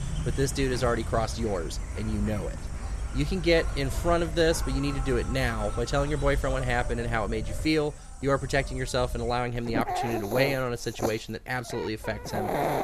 but this dude has already crossed yours and you know it. You can get in front of this, but you need to do it now by telling your boyfriend what happened and how it made you feel. You are protecting yourself and allowing him the opportunity to weigh in on a situation that absolutely affects him.